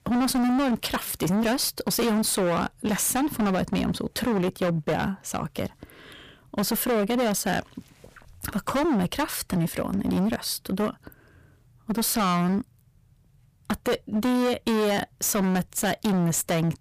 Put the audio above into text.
hon har så en enorm kraft i sin röst och så är hon så ledsen, för hon har varit med om så otroligt jobbiga saker. Och så frågade jag så här... Var kommer kraften ifrån i din röst? Och Då, och då sa hon att det, det är som ett